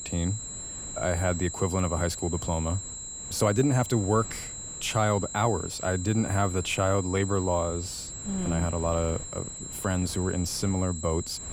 I had the equivalent of a high school diploma. So I didn't have to work child hours, I didn't have the child labor laws. Mm. And I had a lot of, of friends who were in similar boats